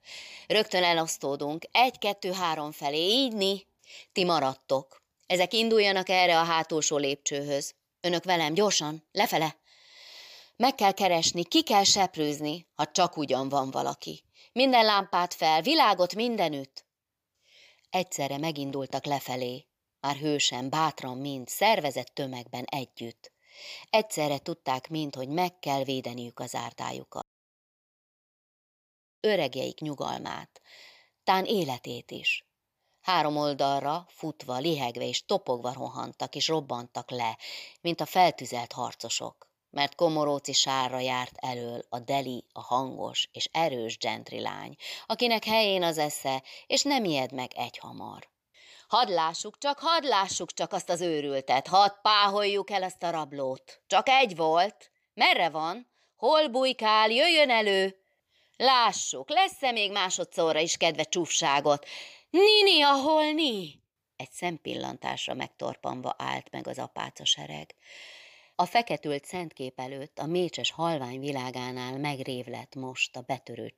Rögtön elosztódunk, egy, kettő, három felé, így mi? Ti maradtok. Ezek induljanak erre a hátulsó lépcsőhöz. Önök velem, gyorsan, lefele! Meg kell keresni, ki kell seprőzni, ha csak ugyan van valaki. Minden lámpát fel, világot mindenütt. Egyszerre megindultak lefelé, már hősen, bátran, mint szervezett tömegben együtt. Egyszerre tudták, mint hogy meg kell védeniük az ártájukat, öregjeik nyugalmát, tán életét is. Három oldalra futva, lihegve és topogva rohantak és robbantak le, mint a feltűzelt harcosok mert komoróci sárra járt elől a deli, a hangos és erős gentri akinek helyén az esze, és nem ijed meg egy hamar. Hadd lássuk csak, hadd lássuk csak azt az őrültet, hadd páholjuk el azt a rablót. Csak egy volt, merre van, hol bujkál, jöjjön elő. Lássuk, lesz-e még másodszorra is kedve csúfságot. Nini, ahol ni? Egy szempillantásra megtorpanva állt meg az apáca sereg. A feketült szentkép előtt a mécses halvány világánál megrévlet most a betörő